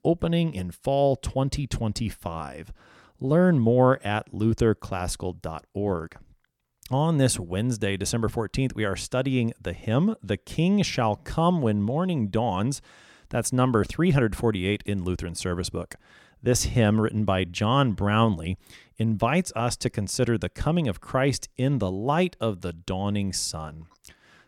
opening in fall 2025. Learn more at LutherClassical.org. On this Wednesday, December 14th, we are studying the hymn The King Shall Come When Morning Dawns. That's number three hundred forty-eight in Lutheran Service Book. This hymn, written by John Brownlee, invites us to consider the coming of Christ in the light of the dawning sun. To